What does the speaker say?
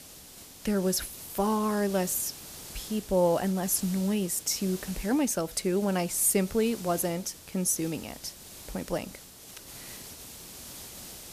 there was far less people and less noise to compare myself to when i simply wasn't consuming it point blank